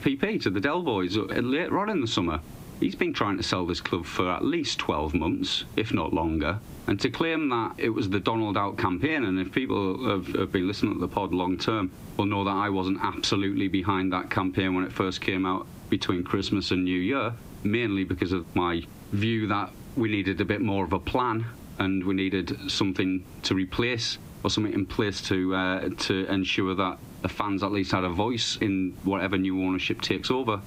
to the Delboys late right on in the summer. He's been trying to sell this club for at least twelve months, if not longer, and to claim that it was the Donald out campaign, and if people have been listening to the pod long term. Or well, know that I wasn't absolutely behind that campaign when it first came out between Christmas and New Year, mainly because of my view that we needed a bit more of a plan and we needed something to replace or something in place to, uh, to ensure that the fans at least had a voice in whatever new ownership takes over.